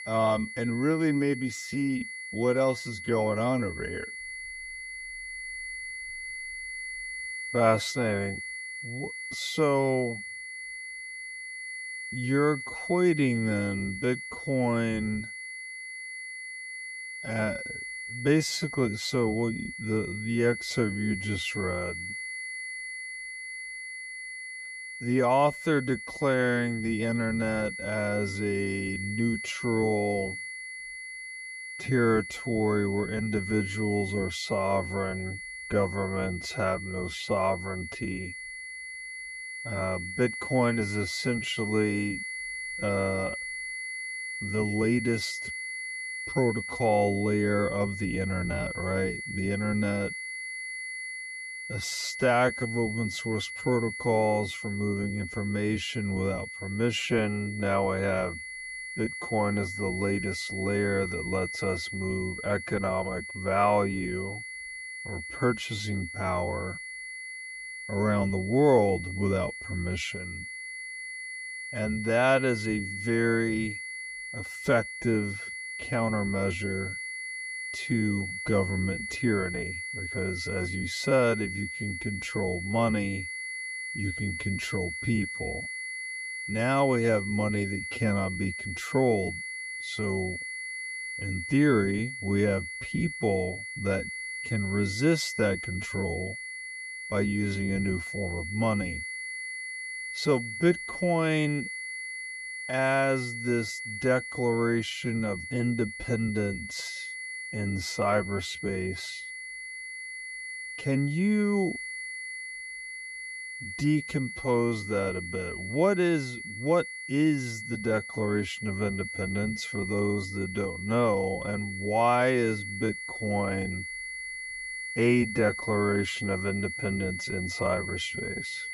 Um, and really, maybe see what else is going on over here. Fascinating. So, you're equating then Bitcoin, uh, basically. So, we, the the excerpt you just read, the author declaring the internet as a neutral territory where individuals are sovereign, governments have no sovereignty. Uh, Bitcoin is essentially uh, the latest. Protocol layer of the internet, right? The internet, a stack of open source protocols for moving information without permission. Now we have Bitcoin as the latest layer that lets us move economic value or purchasing power around the world without permission. And that is a very effective countermeasure to government tyranny. Because as you said, if you can control money, you can control people. Now we have money that cannot be controlled. So in theory, we have people that can resist that control by using a new form of money so bitcoin as this declaration of independence in cyberspace can you decompose that a bit what is what is the declaration of independence for those that don't know and why is bitcoin a declaration of independence in cyberspace